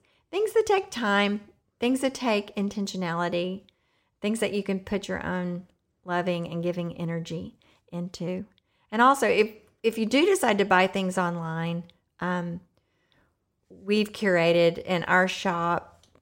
things that take time, things that take intentionality, things that you can put your own loving and giving energy into. And also if if you do decide to buy things online, um, we've curated in our shop